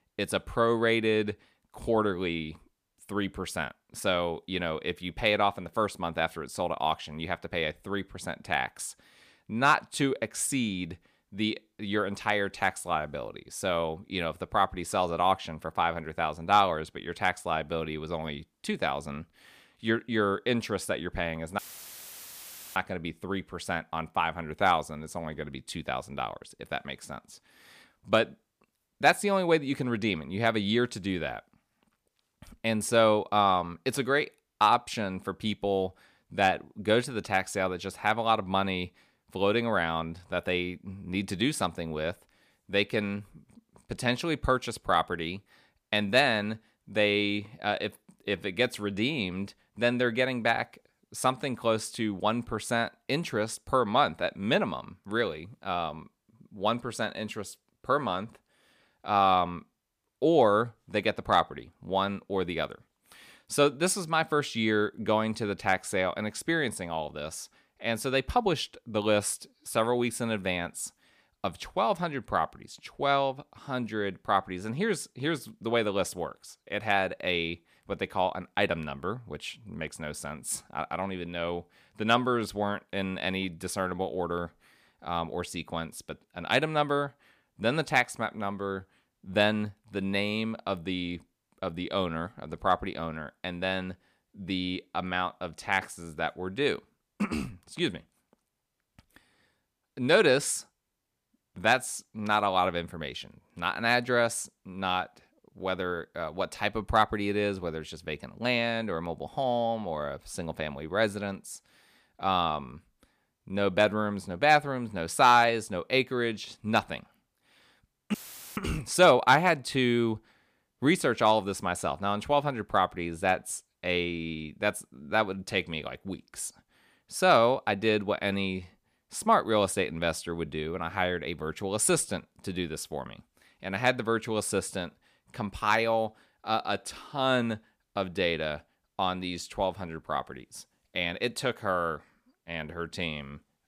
It's a prorated quarterly. Three percent. So, you know, if you pay it off in the first month after it's sold at auction, you have to pay a three percent tax, not to exceed the your entire tax liability. So, you know, if the property sells at auction for five hundred thousand dollars, but your tax liability was only two thousand, your your interest that you're paying is not going to be three percent on five hundred thousand. It's only going to be two thousand dollars, if that makes sense. But that's the only way that you can redeem it. You have a year to do that. And so um, it's a great option for people that go to the tax sale that just have a lot of money floating around that they need to do something with. They can potentially purchase property, and then they, uh, if if it gets redeemed, then they're getting back something close to one percent interest per month at minimum. Really, one um, percent interest per month. Um, or they get the property. One or the other. So this is my first year going to the tax sale and experiencing all of this. And so they published the list several weeks in advance of 1,200 properties. 1,200 properties. And here's here's the way the list works. It had a what they call an item number, which makes no sense. I, I don't even know. The numbers weren't in any discernible order um, or sequence. But an item number, then the tax map number then the name of the of the owner of the property owner and then the amount of taxes that were due excuse me notice that's not a lot of information not an address not whether, uh, what type of property it is whether it's just vacant land or a mobile home or a single family residence um, no bedrooms no bathrooms no size no acreage nothing so I had to research all of this myself now in 1200 properties that's a that's that would take me like weeks. So I did what any smart real estate investor would do and I hired a virtual assistant to do this for me and I had the virtual assistant compile a, a ton of data on these 1200 properties and it took her and her team